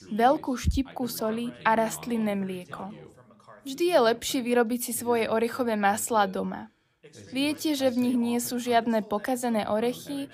veľkú štipku soli a rastlinné mlieko. Vždy je lepšie vyrobiť si svoje orechové masla doma. Viete, že v nich nie sú žiadne pokazené orechy